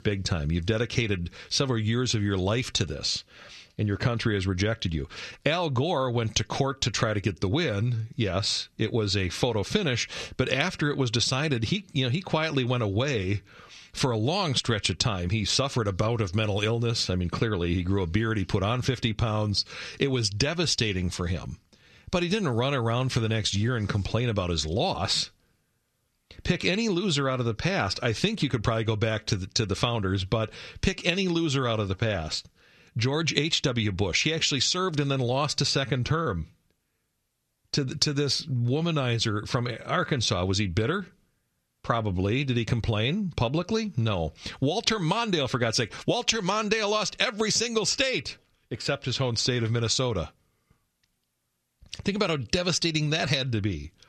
big time. You've dedicated several years of your life to this and your country has rejected you. Al Gore went to court to try to get the win. Yes, it was a photo finish, but after it was decided, he, you know, he quietly went away for a long stretch of time. He suffered a bout of mental illness. I mean, clearly he grew a beard, he put on 50 pounds. It was devastating for him. But he didn't run around for the next year and complain about his loss. Pick any loser out of the past. I think you could probably go back to the, to the founders, but pick any loser out of the past. George H.W. Bush. He actually served and then lost a second term to, th- to this womanizer from Arkansas. Was he bitter? Probably. Did he complain publicly? No. Walter Mondale, for God's sake. Walter Mondale lost every single state except his home state of Minnesota. Think about how devastating that had to be.